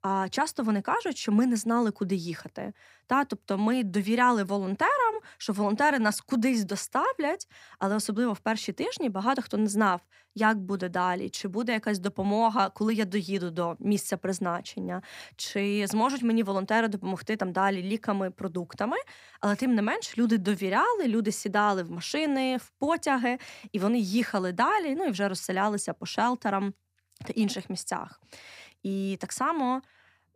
А часто вони кажуть, що ми не знали, куди їхати. Та тобто, ми довіряли волонтерам, що волонтери нас кудись доставлять. Але особливо в перші тижні багато хто не знав, як буде далі, чи буде якась допомога, коли я доїду до місця призначення, чи зможуть мені волонтери допомогти там далі ліками-продуктами. Але тим не менш, люди довіряли. Люди сідали в машини в потяги, і вони їхали далі. Ну і вже розселялися по шелтерам та інших місцях. І так само,